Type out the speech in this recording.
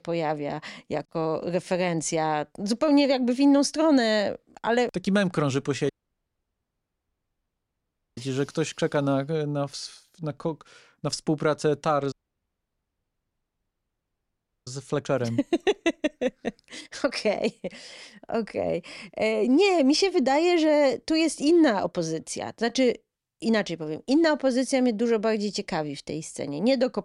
pojawia jako referencja, zupełnie jakby w inną stronę. Ale... Taki mem krąży po sieci, że ktoś czeka na, na, na, na współpracę tar z Fletcherem. Okej. okej. Okay. Okay. Nie, mi się wydaje, że tu jest inna opozycja. To znaczy, inaczej powiem. Inna opozycja mnie dużo bardziej ciekawi w tej scenie. Nie do